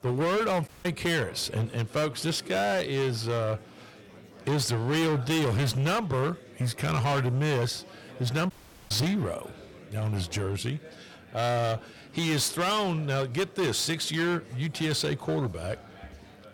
the word on Frank Harris and and folks, this guy is uh is the real deal. His number, he's kind of hard to miss, his number zero on his jersey. Uh he is thrown now, get this six year UTSA quarterback